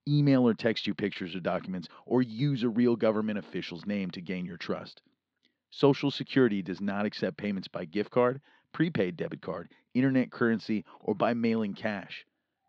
email or text you pictures or documents, or use a real government official's name to gain your trust. Social Security does not accept payments by gift card, prepaid debit card, internet currency, or by mailing cash.